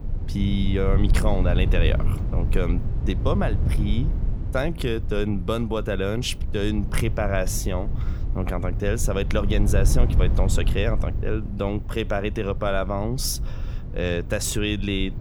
puis il y a un micro-ondes à l'intérieur. Donc, euh, t'es pas mal pris Tant que tu as une bonne boîte à lunch et tu as une préparation, donc en tant que tel, ça va être l'organisation qui va être ton secret en tant que tel. Donc préparer tes repas à l'avance, euh, t'assurer de les